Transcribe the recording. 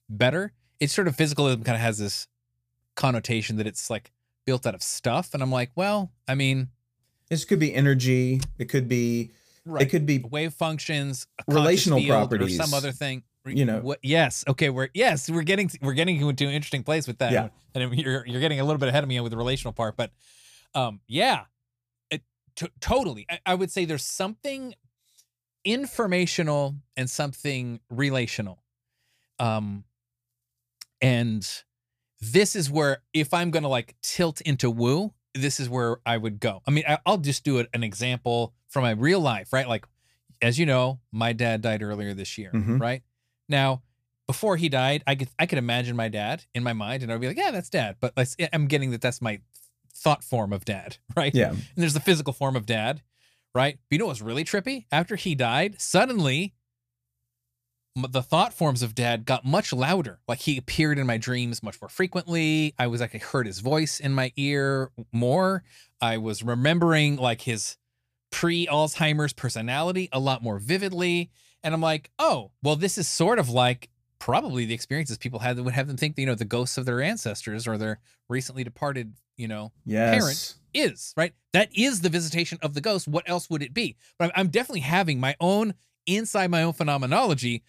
better. It's sort of physicalism kind of has this connotation that it's like built out of stuff, and I'm like, well, I mean, this could be energy. It could be. Right. It could be wave functions, a relational field properties, or some other thing. You know. What? Yes. Okay. We're yes, we're getting we're getting into an interesting place with that, yeah. and you're you're getting a little bit ahead of me with the relational part, but. Um. Yeah, t- totally. I-, I would say there's something informational and something relational. Um, and this is where, if I'm gonna like tilt into woo, this is where I would go. I mean, I- I'll just do it. A- an example from my real life, right? Like, as you know, my dad died earlier this year. Mm-hmm. Right now, before he died, I could I could imagine my dad in my mind, and I'd be like, yeah, that's dad. But like, I'm getting that that's my Thought form of dad, right? Yeah, and there's the physical form of dad, right? But you know what's really trippy? After he died, suddenly, the thought forms of dad got much louder. Like he appeared in my dreams much more frequently. I was like I heard his voice in my ear more. I was remembering like his pre-Alzheimer's personality a lot more vividly. And I'm like, oh, well, this is sort of like probably the experiences people had that would have them think, you know, the ghosts of their ancestors or their recently departed. You know, yes. parent is right. That is the visitation of the ghost. What else would it be? But I'm definitely having my own, inside my own phenomenology,